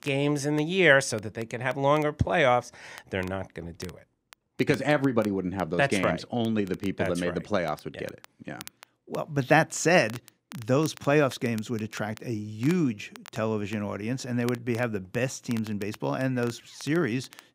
games in the year so that they can have longer playoffs. They're not going to do it. Because everybody wouldn't have those That's games. Right. Only the people That's that made right. the playoffs would yeah. get it. Yeah. Well, but that said, those playoffs games would attract a huge television audience and they would be, have the best teams in baseball. And those series,